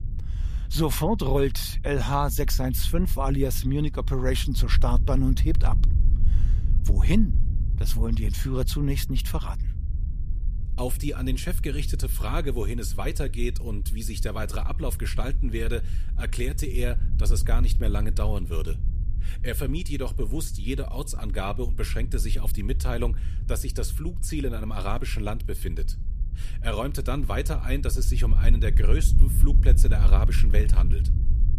Sofort rollt LH 615 alias Munich Operation zur Startbahn und hebt ab. Wohin? Das wollen die Entführer zunächst nicht verraten. Auf die an den Chef gerichtete Frage, wohin es weitergeht und wie sich der weitere Ablauf gestalten werde, erklärte er, dass es gar nicht mehr lange dauern würde. Er vermied jedoch bewusst jede Ortsangabe und beschränkte sich auf die Mitteilung, dass sich das Flugziel in einem arabischen Land befindet er räumte dann weiter ein, dass es sich um einen der größten Flugplätze der arabischen Welt handelt.